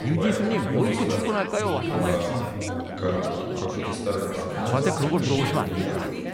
유지수님 뭐 입고 출근할까요 하셨는데 어, 저한테 그런 걸 물어보시면 안 됩니다.